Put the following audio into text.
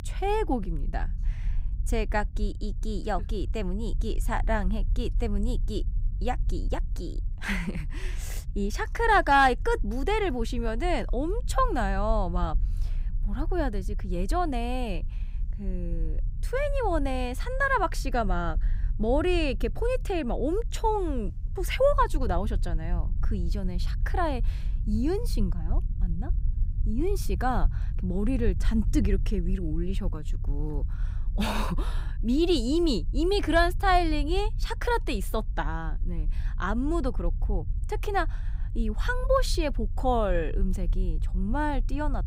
최고곡입니다 제가 기이기 여기 때문에 기 사랑했기 때문에 기 야기야기 이 샤크라가 이끝 무대를 보시면은 엄청나요. 막 뭐라고 해야 되지? 그 예전에 그투1니원의 산다라박씨가 막 머리 이렇게 포니테일 막 엄청 세워가지고 나오셨잖아요. 그 이전에 샤크라의 이은씨인가요? 맞나? 이은 씨가 머리를 잔뜩 이렇게 위로 올리셔가지고 어, 미리 이미 이미 그런 스타일링이 샤크라 때 있었다. 네, 안무도 그렇고 특히나 이 황보 씨의 보컬 음색이 정말